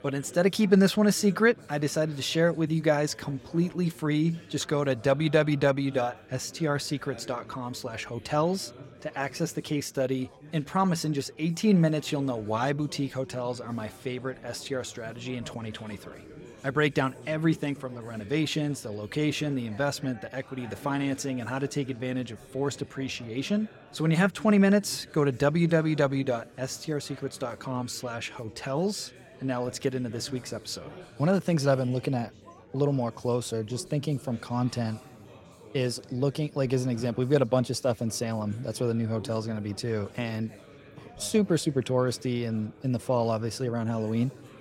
But instead of keeping this one a secret, I decided to share it with you guys completely free. Just go to www.strsecrets.com/hotels to access the case study and promise in just 18 minutes, you'll know why boutique hotels are my favorite STR strategy in 2023. I break down everything from the renovations, the location, the investment, the equity, the financing, and how to take advantage of forced appreciation. So when you have 20 minutes, go to www.strsecrets.com hotels. And now let's get into this week's episode. One of the things that I've been looking at a little more closer, just thinking from content is looking like as an example we've got a bunch of stuff in salem that's where the new hotel is going to be too and super super touristy in in the fall obviously around halloween